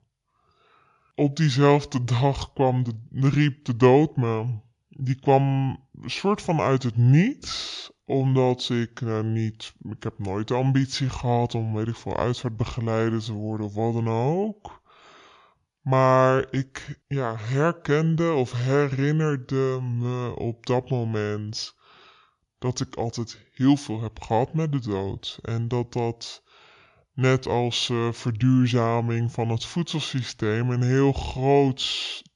Op diezelfde dag kwam riep de, de, de dood me. Die kwam soort van uit het niets, omdat ik nou niet, ik heb nooit de ambitie gehad om wedervoor uitvaard begeleider te worden, of wat dan ook. Maar ik ja, herkende of herinnerde me op dat moment dat ik altijd heel veel heb gehad met de dood. En dat dat net als uh, verduurzaming van het voedselsysteem een heel groot